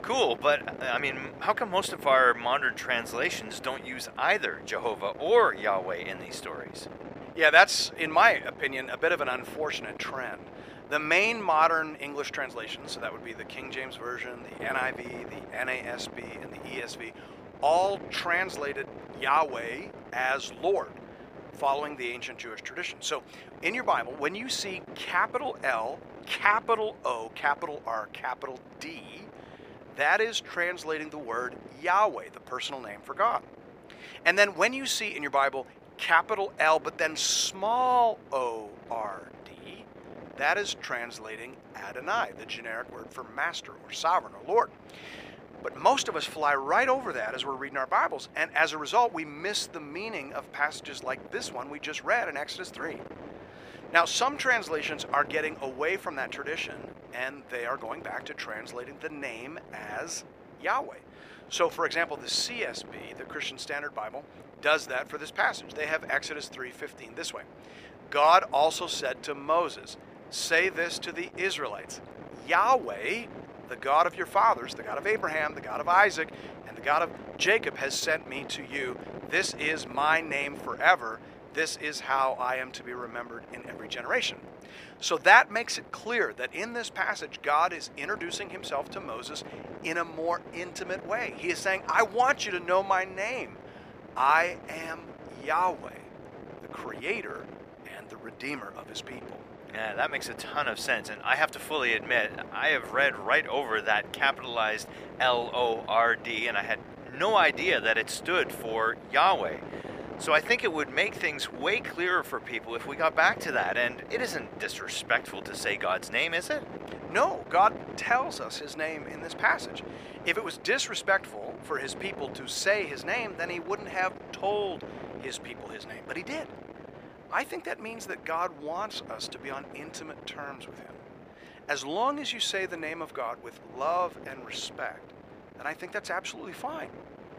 Cool. But I mean, how come most of our modern translations don't use either Jehovah or Yahweh in these stories? Yeah, that's, in my opinion, a bit of an unfortunate trend. The main modern English translations, so that would be the King James Version, the NIV, the NASB, and the ESV, all translated Yahweh as Lord. Following the ancient Jewish tradition. So in your Bible, when you see capital L, capital O, capital R, capital D, that is translating the word Yahweh, the personal name for God. And then when you see in your Bible capital L, but then small O R D, that is translating Adonai, the generic word for master or sovereign or Lord but most of us fly right over that as we're reading our bibles and as a result we miss the meaning of passages like this one we just read in exodus 3. now some translations are getting away from that tradition and they are going back to translating the name as yahweh. so for example the csb the christian standard bible does that for this passage. they have exodus 3:15 this way. god also said to moses, say this to the israelites, yahweh the God of your fathers, the God of Abraham, the God of Isaac, and the God of Jacob has sent me to you. This is my name forever. This is how I am to be remembered in every generation. So that makes it clear that in this passage, God is introducing himself to Moses in a more intimate way. He is saying, I want you to know my name. I am Yahweh, the creator and the redeemer of his people. Yeah, that makes a ton of sense. And I have to fully admit, I have read right over that capitalized L O R D, and I had no idea that it stood for Yahweh. So I think it would make things way clearer for people if we got back to that. And it isn't disrespectful to say God's name, is it? No, God tells us his name in this passage. If it was disrespectful for his people to say his name, then he wouldn't have told his people his name. But he did. I think that means that God wants us to be on intimate terms with Him. As long as you say the name of God with love and respect, then I think that's absolutely fine.